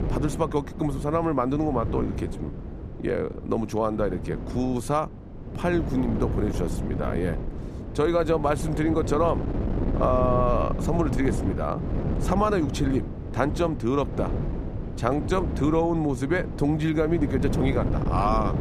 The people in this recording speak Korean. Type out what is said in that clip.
받을 수밖에 없겠고, 사람을 만드는 것만 또 이렇게 좀, 예, 너무 좋아한다, 이렇게. 9489님도 보내주셨습니다. 예. 저희가 저 말씀드린 것처럼, 어, 선물을 드리겠습니다. 4만의 육칠님, 단점 더럽다. 장점 더러운 모습에 동질감이 느껴져 정이 간다. 아,